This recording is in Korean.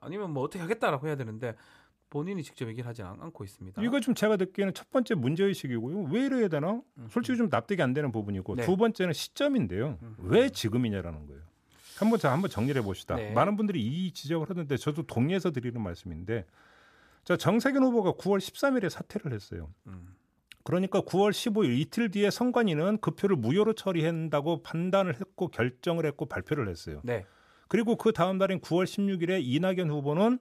아니면 뭐 어떻게 하겠다라고 해야 되는데 본인이 직접 얘기를 하지 않고 있습니다. 이거 좀 제가 듣기에는첫 번째 문제 의식이고요. 왜이래야되나 솔직히 좀 납득이 안 되는 부분이고 네. 두 번째는 시점인데요. 음흠. 왜 지금이냐라는 거예요. 한번 자 한번 정리해 를 봅시다. 네. 많은 분들이 이 지적을 했는데 저도 동의해서 드리는 말씀인데 자, 정세균 후보가 9월 13일에 사퇴를 했어요. 음. 그러니까 9월 15일 이틀 뒤에 선관위는 그 표를 무효로 처리한다고 판단을 했고 결정을 했고 발표를 했어요. 네. 그리고 그 다음 날인 9월 16일에 이낙연 후보는